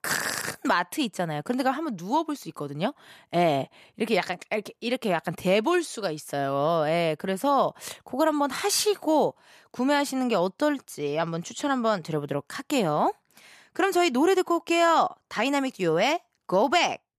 마트 있잖아요. 그런데 가한번 누워볼 수 있거든요. 예. 이렇게 약간, 이렇게, 이렇게 약간 대볼 수가 있어요. 예. 그래서, 그걸 한번 하시고, 구매하시는 게 어떨지, 한번 추천 한번 드려보도록 할게요. 그럼 저희 노래 듣고 올게요. 다이나믹 듀오의 고백.